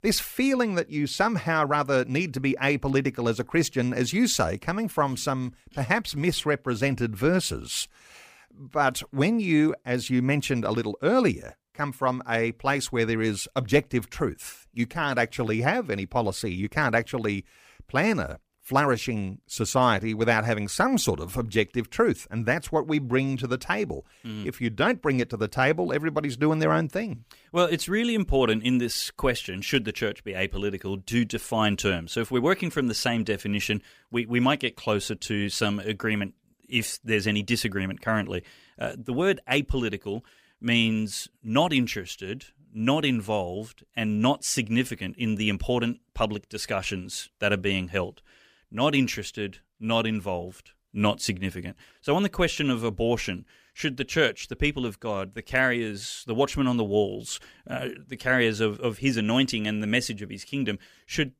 This feeling that you somehow rather need to be apolitical as a Christian, as you say, coming from some perhaps misrepresented verses. But when you, as you mentioned a little earlier, Come from a place where there is objective truth. You can't actually have any policy. You can't actually plan a flourishing society without having some sort of objective truth. And that's what we bring to the table. Mm. If you don't bring it to the table, everybody's doing their own thing. Well, it's really important in this question should the church be apolitical, to define terms? So if we're working from the same definition, we, we might get closer to some agreement if there's any disagreement currently. Uh, the word apolitical. Means not interested, not involved, and not significant in the important public discussions that are being held. Not interested, not involved, not significant. So, on the question of abortion, should the church, the people of God, the carriers, the watchmen on the walls, uh, the carriers of, of his anointing and the message of his kingdom, should